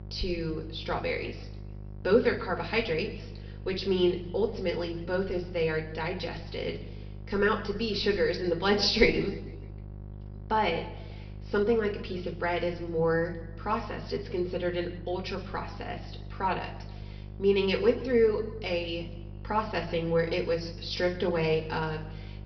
to strawberries. Both are carbohydrates, which mean ultimately both, as they are digested, come out to be sugars in the bloodstream. But something like a piece of bread is more processed. It's considered an ultra processed product, meaning it went through a processing where it was stripped away of